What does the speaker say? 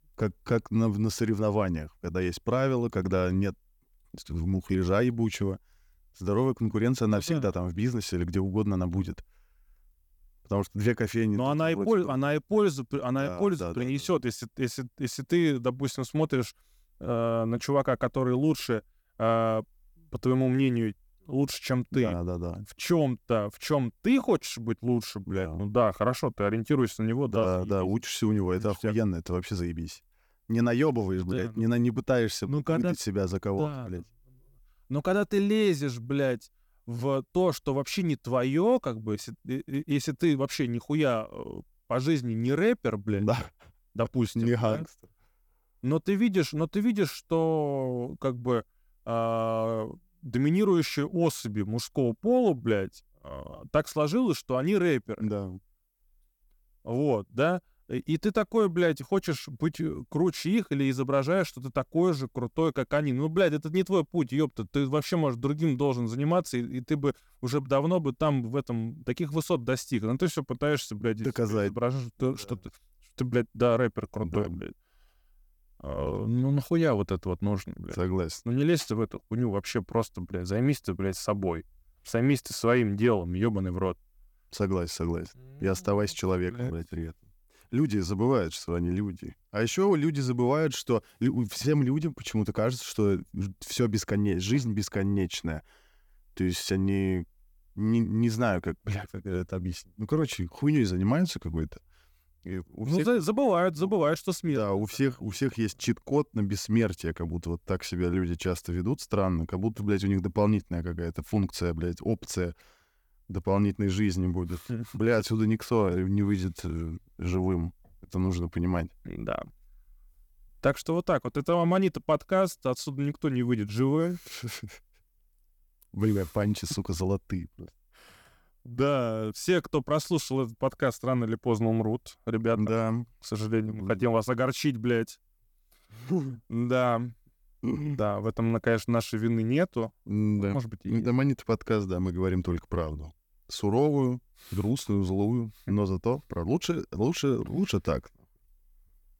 как, как на, на соревнованиях, когда есть правила, когда нет в мух лежа и Здоровая конкуренция она всегда там в бизнесе или где угодно она будет потому что две кофейни. Но она и, против... польз... она и пользу она и да, да, принесет, да, да. Если, если, если ты, допустим, смотришь э, на чувака, который лучше, э, по твоему мнению, лучше, чем ты. Да, да, да. В чем-то, в чем ты хочешь быть лучше, блядь. Да. Ну да, хорошо, ты ориентируешься на него, да. Да заебись. да. Учишься у него, блядь, это все... охуенно, это вообще заебись. Не наебываешь, блядь. Да. Не на, не пытаешься. Ну когда. Себя за кого, да. блядь. Но когда ты лезешь, блядь. В то, что вообще не твое, как бы, если если ты вообще нихуя по жизни не рэпер, блядь. Допустим. Не гангстер, но ты видишь, видишь, что как бы э, доминирующие особи мужского пола, блядь, э, так сложилось, что они рэперы. Вот, да. И ты такой, блядь, хочешь быть круче их или изображаешь, что ты такой же крутой, как они. Ну, блядь, это не твой путь, ёпта. Ты вообще, может, другим должен заниматься, и, и ты бы уже давно бы там в этом... Таких высот достиг. Но ты все пытаешься, блядь, доказать, изображать, что, ты, да. что, что, ты, что, ты, блядь, да, рэпер крутой, да. блядь. А, ну, нахуя вот это вот нужно, блядь? Согласен. Ну, не лезь ты в эту хуйню вообще просто, блядь, займись ты, блядь, собой. Займись ты своим делом, ёбаный в рот. Согласен, согласен. И оставайся человеком, блядь, при Люди забывают, что они люди. А еще люди забывают, что всем людям почему-то кажется, что все бесконечно, жизнь бесконечная. То есть они не, не, знаю, как, бля, как это объяснить. Ну, короче, хуйней занимаются какой-то. Всех... Ну, Забывают, забывают, что смерть. Да, у всех, у всех есть чит-код на бессмертие, как будто вот так себя люди часто ведут странно, как будто, блядь, у них дополнительная какая-то функция, блядь, опция дополнительной жизни будет. Блядь, отсюда никто не выйдет живым. Это нужно понимать. Да. Так что вот так. Вот этого монета подкаст. Отсюда никто не выйдет живой Блин, панчи, сука, золотые. Да, все, кто прослушал этот подкаст, рано или поздно умрут, Ребята. Да. К сожалению, мы хотим вас огорчить, блядь. Да. Да, в этом, конечно, нашей вины нету. Да. Может быть, подкаст, да, мы говорим только правду. Суровую, грустную злую но зато про... лучше, лучше лучше так